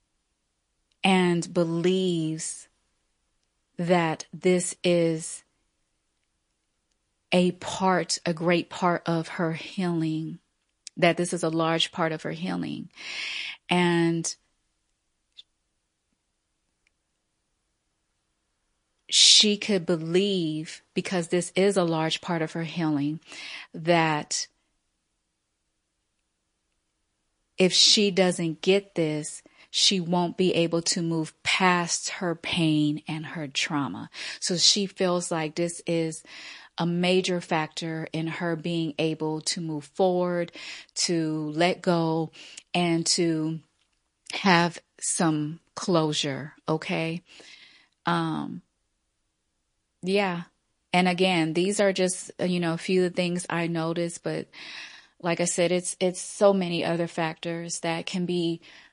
and believes that this is a part a great part of her healing that this is a large part of her healing. And she could believe, because this is a large part of her healing, that if she doesn't get this, she won't be able to move past her pain and her trauma. So she feels like this is a major factor in her being able to move forward to let go and to have some closure, okay? Um yeah. And again, these are just, you know, a few of the things I noticed, but like I said, it's it's so many other factors that can be